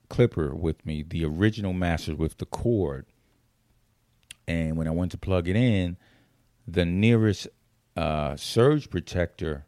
Clipper with me, the original master with the cord. And when I went to plug it in, the nearest uh, surge protector